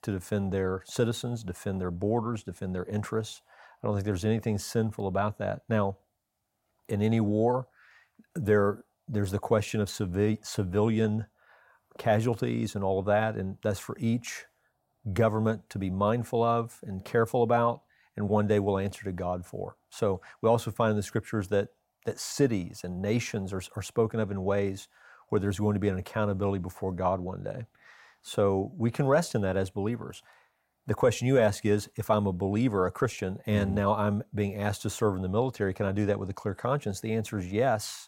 to defend their citizens, defend their borders, defend their interests. I don't think there's anything sinful about that. Now, in any war, there there's the question of civi- civilian casualties and all of that and that's for each government to be mindful of and careful about and one day we'll answer to god for so we also find in the scriptures that, that cities and nations are, are spoken of in ways where there's going to be an accountability before god one day so we can rest in that as believers the question you ask is if i'm a believer a christian and mm-hmm. now i'm being asked to serve in the military can i do that with a clear conscience the answer is yes